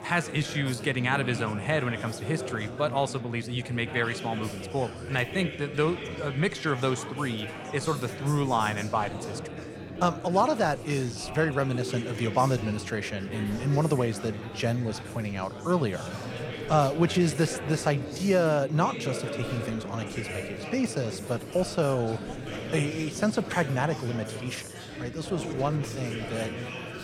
has issues getting out of his own head when it comes to history, but also believes that you can make very small movements forward. And I think that the, a mixture of those three is sort of the through line in Biden's history. Um, a lot of that is very reminiscent of the Obama administration in in one of the ways that Jen was pointing out earlier, uh, which is this, this idea, not just of taking things on a case-by-case basis, but also a, a sense of pragmatic limitation, right? This was one thing that